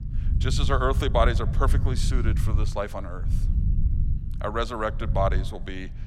Just as our earthly bodies are perfectly suited for this life on earth, our resurrected bodies will be